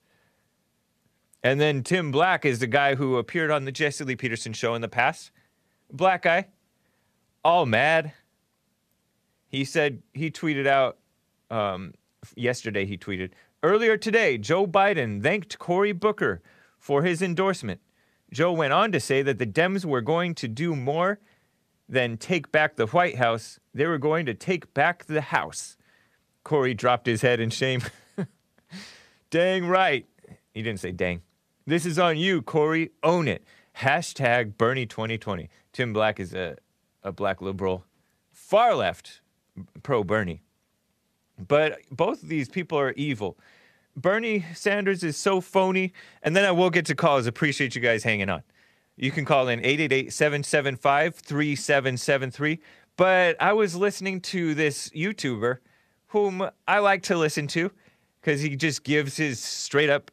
And then Tim Black is the guy who appeared on the Jesse Lee Peterson show in the past. Black guy. All mad. He said, he tweeted out um, yesterday, he tweeted earlier today, Joe Biden thanked Cory Booker for his endorsement. Joe went on to say that the Dems were going to do more than take back the White House. They were going to take back the House. Cory dropped his head in shame. dang right. He didn't say dang. This is on you, Corey. Own it. Hashtag Bernie 2020. Tim Black is a, a black liberal, far left pro Bernie. But both of these people are evil. Bernie Sanders is so phony. And then I will get to calls. Appreciate you guys hanging on. You can call in 888 775 3773. But I was listening to this YouTuber whom I like to listen to because he just gives his straight up